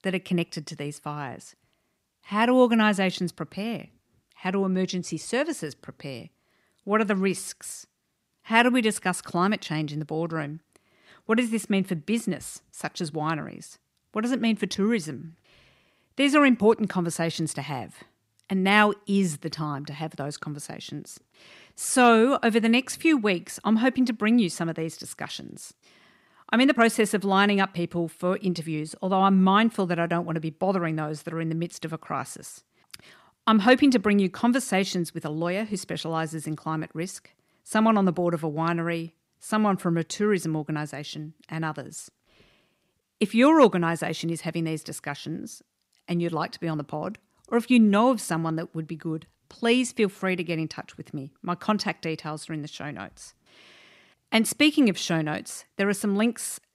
that are connected to these fires. How do organisations prepare? How do emergency services prepare? What are the risks? How do we discuss climate change in the boardroom? What does this mean for business, such as wineries? What does it mean for tourism? These are important conversations to have, and now is the time to have those conversations. So, over the next few weeks, I'm hoping to bring you some of these discussions. I'm in the process of lining up people for interviews, although I'm mindful that I don't want to be bothering those that are in the midst of a crisis. I'm hoping to bring you conversations with a lawyer who specialises in climate risk, someone on the board of a winery, someone from a tourism organisation, and others. If your organisation is having these discussions and you'd like to be on the pod, or if you know of someone that would be good, please feel free to get in touch with me. My contact details are in the show notes. And speaking of show notes, there are some links